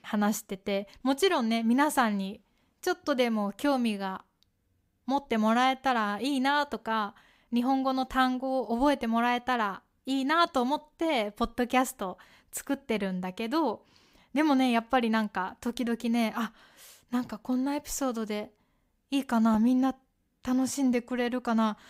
話しててもちろんね皆さんにちょっとでも興味が持ってもらえたらいいなとか日本語の単語を覚えてもらえたらいいなと思ってポッドキャスト作ってるんだけどでもねやっぱりなんか時々ねあなんかこんなエピソードでいいかなみんな楽しんでくれるかな